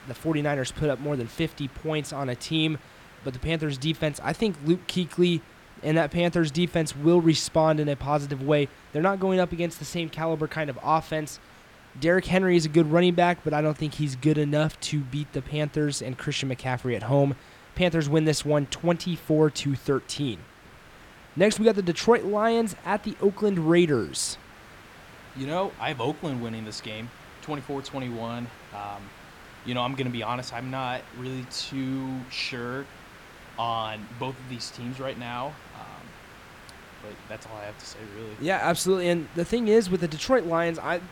the 49ers put up more than 50 points on a team. But the Panthers defense, I think Luke Keekley and that Panthers defense will respond in a positive way. They're not going up against the same caliber kind of offense. Derrick Henry is a good running back, but I don't think he's good enough to beat the Panthers and Christian McCaffrey at home. Panthers win this one 24 13. Next, we got the Detroit Lions at the Oakland Raiders you know i have oakland winning this game 24-21 um, you know i'm gonna be honest i'm not really too sure on both of these teams right now um, but that's all i have to say really yeah absolutely and the thing is with the detroit lions i